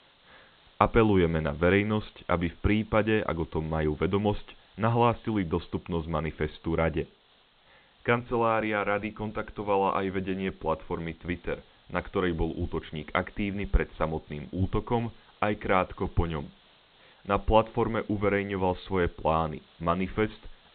Apelujeme na verejnosť, aby v prípade, ak o tom majú vedomosť, nahlásili dostupnosť manifestu rade. Kancelária rady kontaktovala aj vedenie platformy Twitter, na ktorej bol útočník aktívny pred samotným útokom aj krátko po ňom. Na platforme uverejňoval svoje plány, manifest